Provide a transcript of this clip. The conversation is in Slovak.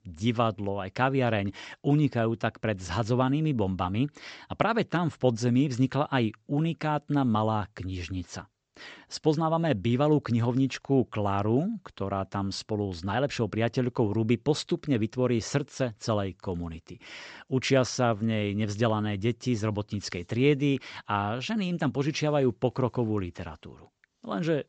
divadlo, aj kaviareň, unikajú tak pred zhadzovanými bombami a práve tam v podzemí vznikla aj unikátna malá knižnica. Spoznávame bývalú knihovničku Klaru, ktorá tam spolu s najlepšou priateľkou Ruby postupne vytvorí srdce celej komunity. Učia sa v nej nevzdelané deti z robotníckej triedy a ženy im tam požičiavajú pokrokovú literatúru. Lenže